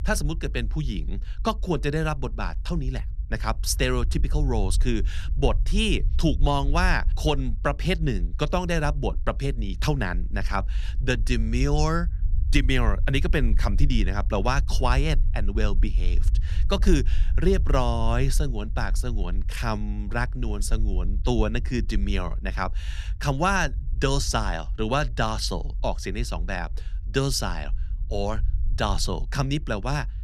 ถ้าสมมติเกิดเป็นผู้หญิงก็ควรจะได้รับบทบาทเท่านี้แหละนะครับ stereotypical roles คือบทที่ถูกมองว่าคนประเภทหนึ่งก็ต้องได้รับบทประเภทนี้เท่านั้นนะครับ the demure d e m u r อันนี้ก็เป็นคำที่ดีนะครับแปลว,ว่า quiet and well behaved ก็คือเรียบร้อยสงวนปากสงวนคำรักนวลสงวนตัวนั่นคือ demure นะครับคำว่า docile หรือว่า docile ออกเสียงได้สองแบบ docile or docile คำนี้แปลว่า,วา